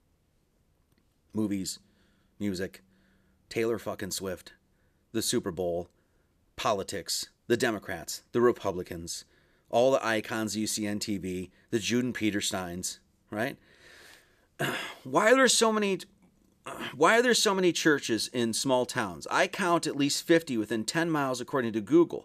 movies, music, Taylor Fucking Swift, the Super Bowl, politics, the Democrats, the Republicans, all the icons you see on TV, the Jude and Peter Steins, right? Why are there so many? Why are there so many churches in small towns? I count at least fifty within ten miles, according to Google,